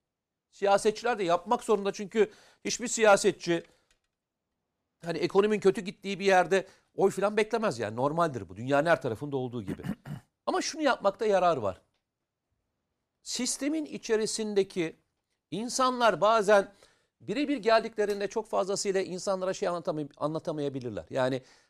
Siyasetçiler de yapmak zorunda çünkü hiçbir siyasetçi hani ekonominin kötü gittiği bir yerde oy falan beklemez yani. Normaldir bu. Dünyanın her tarafında olduğu gibi. Ama şunu yapmakta yarar var. Sistemin içerisindeki insanlar bazen birebir geldiklerinde çok fazlasıyla insanlara şey anlatamayabilirler. Yani